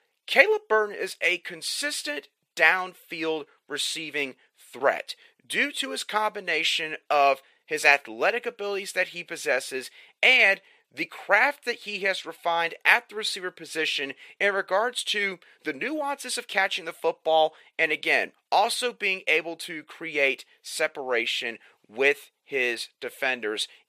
Caleb Burton is a consistent. Downfield receiving threat due to his combination of his athletic abilities that he possesses and the craft that he has refined at the receiver position in regards to the nuances of catching the football and again also being able to create separation with his defenders